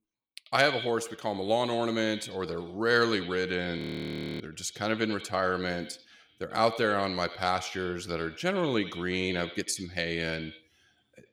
I have a horse, we call them a lawn ornament, or they're rarely ridden, they're just kind of in retirement, they're out there on my pastures that are generally green. I get some hay in.